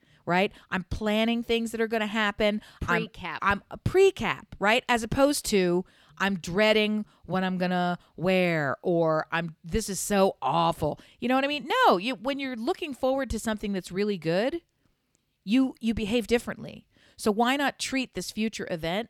right? I'm planning things that are going to happen. Pre cap. I'm, I'm pre cap, right? As opposed to I'm dreading what I'm gonna wear or I'm this is so awful. You know what I mean? No, you when you're looking forward to something that's really good, you you behave differently. So, why not treat this future event